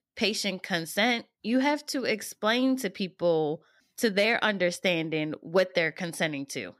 patient consent you have to explain to people to their understanding what they're consenting to